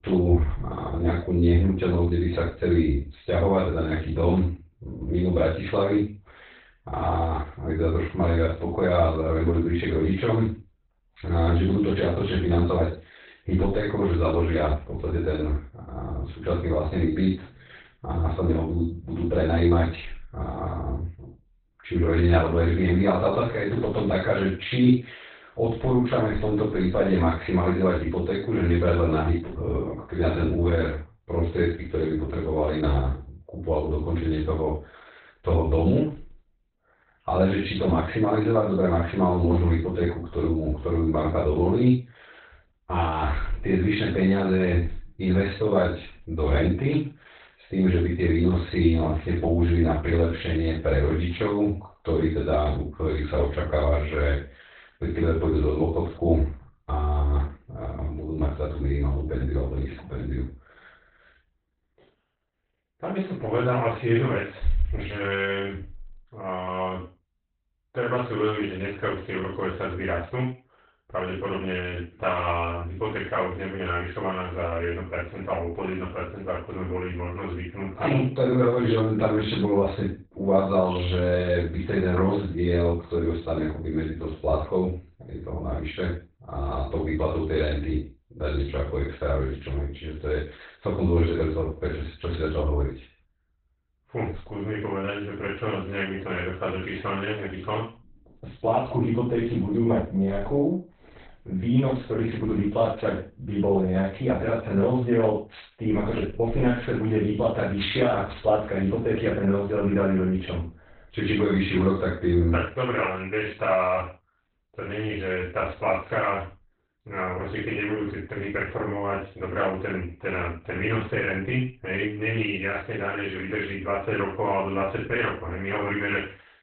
nejakú nehnuteľnosť, kde by sa chceli vzťahovať, teda nejaký dom mimo Bratislavy. A aby teda trošku mali viac pokoja a zároveň boli bližšie k rodičom. že budú to čiastočne financovať hypotékou, že založia v podstate ten súčasný vlastnený byt a následne ho budú, budú prenajímať či už rodine alebo Airbnb. Ale tá otázka je tu potom taká, že či odporúčame v tomto prípade maximalizovať hypotéku, že nebrať len na, ako keby na ten úver prostriedky, ktoré by potrebovali na kúpu alebo dokončenie toho, toho domu, ale že či to maximalizovať, zobrať maximálnu možnú hypotéku, ktorú im ktorú banka dovolí a tie zvyšné peniaze investovať do renty s tým, že by tie výnosy vlastne použili na prilepšenie pre rodičov, ktorí teda, u ktorých sa očakáva, že blízkej dobe pôjdu do dôchodku a, a budú mať teda tú minimálnu penziu alebo nízku penziu. Tam by som povedal asi jednu vec, že a, treba si uvedomiť, že dneska už tie úrokové sadzby rastú, pravdepodobne tá hypotéka už nebude navyšovaná za 1% alebo pod 1%, ako sme boli možno zvyknutí. Áno, to je dobré hovorí, že on tam ešte bolo vlastne uvádzal, že by chceli ten rozdiel, ktorý ostane akoby medzi tou splátkou, je toho navyše, a tou výplatou tej renty dať niečo ako extra rodičom. Hej. Čiže to je celkom dôležité pre to, pre čo si, čo si začal hovoriť. Fú, skús mi povedať, že prečo nejak mi to nedochádza číselne, rýchlo. Splátku hypotéky budú mať nejakú, výnos, ktorý si budú vyplácať, by bol nejaký. A teraz ten rozdiel s tým, akože vo Finaxe bude výplata vyššia ako splátka hypotéky a ten rozdiel by dali rodičom. Čiže čím bude vyšší úrok, tak tým... Tak dobre, len vieš, tá... To není, že tá splatka proste keď nebudú tie trhy performovať dobre, alebo ten, teda, ten výnos tej renty, hej, není jasne dané, že vydrží 20 rokov alebo 25 rokov. Hej. My hovoríme, že